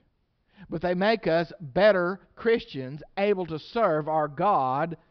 But they make us better Christians able to serve our God